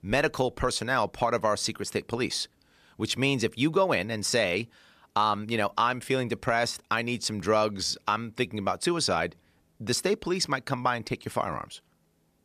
medical personnel part of our secret state police, which means if you go in and say, um, you know, I'm feeling depressed, I need some drugs, I'm thinking about suicide, the state police might come by and take your firearms.